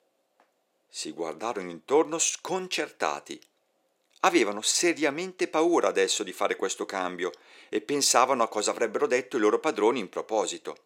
Si guardarono intorno sconcertati. Avevano seriamente paura adesso di fare questo cambio e pensavano a cosa avrebbero detto i loro padroni in proposito.